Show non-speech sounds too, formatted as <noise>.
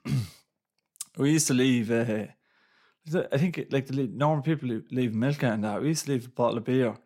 to... <clears throat> we used to leave... Uh, I think like the normal people who leave milk out and that, we used to leave a bottle of beer